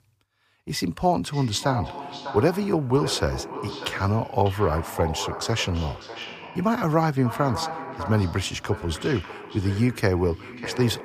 It's important to understand, whatever your will says, it cannot override French succession law. You might arrive in France, as many British couples do, with a UK will which leaves